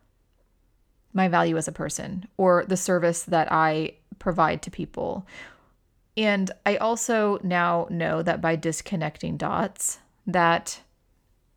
my value as a person or the service that I provide to people and i also now know that by disconnecting dots that